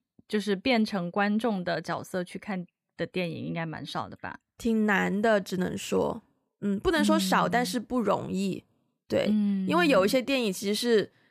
就是变成观众的角色去看的电影应该蛮少的吧？挺难的，只能说，嗯，不能说少，嗯、但是不容易。对、嗯，因为有一些电影其实